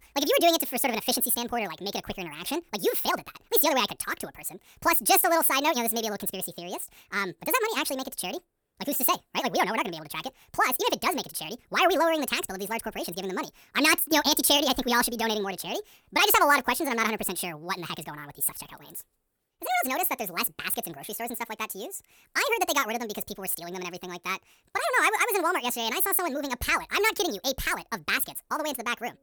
Like, if you were doing it to, for sort of an efficiency standpoint or like make it a quicker interaction, like you've failed at that. At least the other way I could talk to a person. Plus, just a little side note, you know, this is maybe a little conspiracy theorist, um, but does that money actually make it to charity? Like, who's to say, right? Like, we don't know. We're not going to be able to track it. Plus, even if it does make it to charity, why are we lowering the tax bill of these large corporations, giving them money? I'm not, you know, anti charity. I think we all should be donating more to charity but i just have a lot of questions and i'm not 100% sure what in the heck is going on with these self checkout lanes has anyone else noticed that there's less baskets in grocery stores and stuff like that to use i heard that they got rid of them because people were stealing them and everything like that but i don't know I, w- I was in walmart yesterday and i saw someone moving a pallet i'm not kidding you a pallet of baskets all the way into the back room